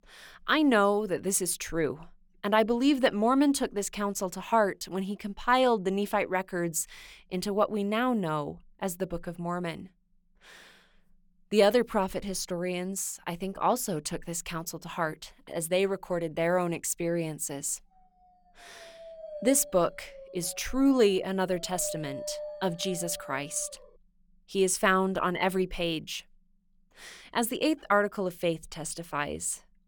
I know that this is true, and I believe that Mormon took this counsel to heart when he compiled the Nephite records into what we now know as the Book of Mormon. The other prophet historians, I think, also took this counsel to heart as they recorded their own experiences. This book is truly another testament of Jesus Christ. He is found on every page. As the eighth article of faith testifies,